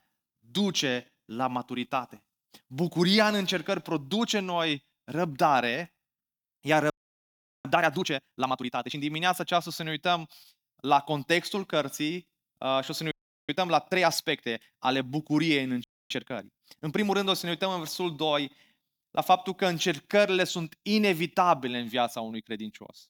duce la maturitate. Bucuria în încercări produce în noi răbdare, iar răbdarea duce la maturitate. Și în dimineața aceasta o să ne uităm la contextul cărții și o să ne uităm la trei aspecte ale bucuriei în încercări. În primul rând, o să ne uităm în versul 2 la faptul că încercările sunt inevitabile în viața unui credincios.